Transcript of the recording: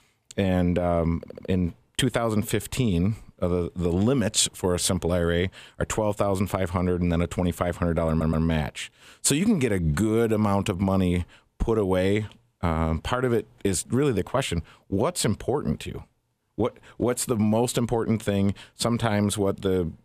And um, in 2015, uh, the, the limits for a simple IRA are 12,500 and then a $2,500 match. So you can get a good amount of money put away. Um, part of it is really the question: What's important to you? What, what's the most important thing? Sometimes what the